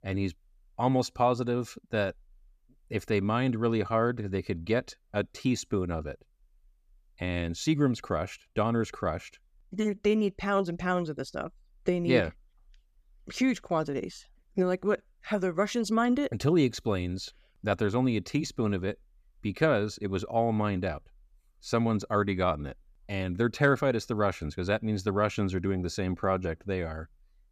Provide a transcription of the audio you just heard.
and he's almost positive that if they mined really hard, they could get a teaspoon of it. And Seagram's crushed, Donner's crushed. They, they need pounds and pounds of this stuff. They need yeah. huge quantities. They're you know, like, what? Have the Russians mined it? Until he explains that there's only a teaspoon of it because it was all mined out. Someone's already gotten it. And they're terrified it's the Russians because that means the Russians are doing the same project they are,